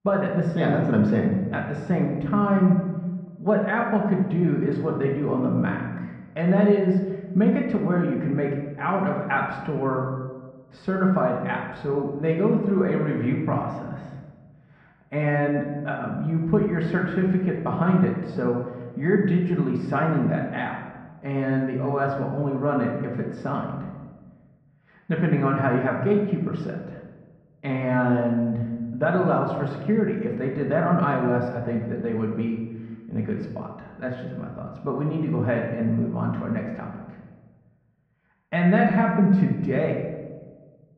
But at the same yeah, that's what I'm saying. At the same time, what Apple could do is what they do on the Mac, and that is make it to where you can make out of App Store certified apps. So they go through a review process, and uh, you put your certificate behind it, so you're digitally signing that app, and the OS will only run it if it's signed. Depending on how you have Gatekeeper set, and that allows for security. If they did that on iOS, I think that they would be in a good spot. That's just my thoughts. But we need to go ahead and move on to our next topic. And that happened today.